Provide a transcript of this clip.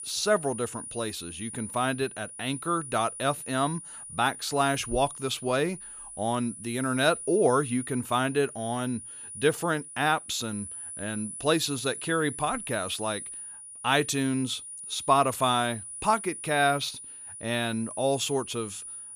several different places. You can find it at anchor.fm backslash walk this way on the internet, or you can find it on different apps and and places that carry podcasts like iTunes, Spotify, Pocket Cast, and all sorts of uh,